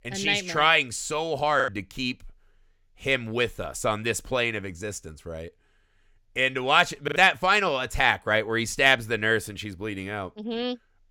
and a she's nightmare. trying so hard to keep him with us on this plane of existence, right? And to watch it, But that final attack, right, where he stabs the nurse and she's bleeding out, mm-hmm.